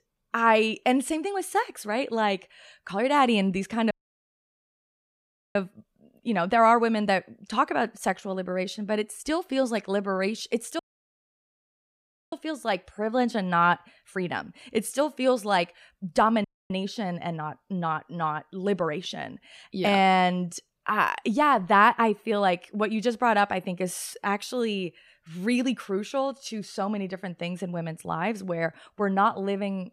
i and same thing with sex right like call your daddy and these kind of you know there are women that talk about sexual liberation but it still feels like liberation it still feels like privilege and not freedom it still feels like domination and not not not liberation yeah. and uh, yeah that I feel like what you just brought up I think is actually really crucial to so many different things in women's lives where we're not living